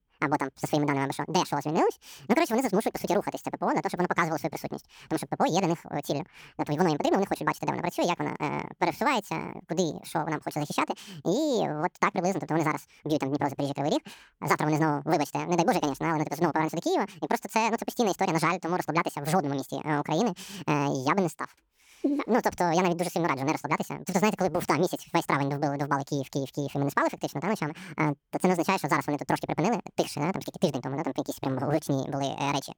або там за своїми даними, або що де що змінилось. Ну, коротше, вони змушують, по суті, рухатись це ППО, для того, щоб воно показувало свою присутність, тому що ППО є для них ціллю. Тобто воно їм потрібно, вони хочуть бачити, де вона працює, як вона пересувається, куди що вона хоче захищати. І от так приблизно, тобто вони зараз б'ють там Дніпро, Запоріжжя, Кривий Ріг. Завтра вони знову, вибачте, не дай Боже, звісно, але ну, типа, знову повернуться до Києва. І просто це, ну, це постійна історія. На жаль, тому розслаблятися в жодному місті України я би не став. Mm-hmm. Ну тобто я навіть дуже сильно раджу не розслаблятися. Тобто, знаєте, коли був та, місяць, весь травень до довбали Київ, Київ, Київ, і ми не спали фактично та ночами, то це не означає, що зараз вони тут трошки припинили тихше, та, там скільки тиждень тому, та, там якісь прямо виручні були речі